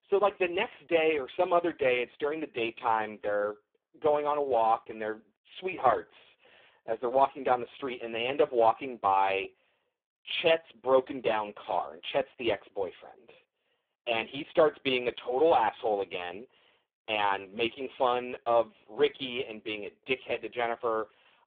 So, like the next day or some other day, it's during the daytime. They're going on a walk and they're sweethearts as they're walking down the street and they end up walking by Chet's broken down car and Chet's the ex boyfriend. And he starts being a total asshole again and making fun of Ricky and being a dickhead to Jennifer